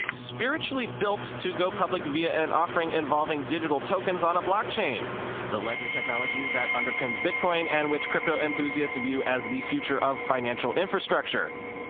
spiritually built to go public via an offering involving digital tokens on a blockchain, the ledger technology that underpins Bitcoin and which crypto enthusiasts view as the future of financial infrastructure